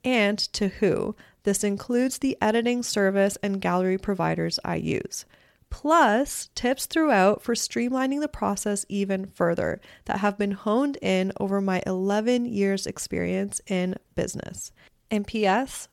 and to who. This includes the editing service and gallery providers I use. Plus, tips throughout for streamlining the process even further that have been honed in over my 11 years' experience in business. And P.S.,